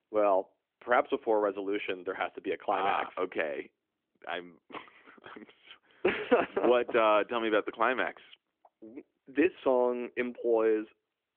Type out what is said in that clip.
Well, perhaps before resolution, there has to be a climax. Ah, okay. I'm, I'm, so, what, uh, tell me about the climax. This song employs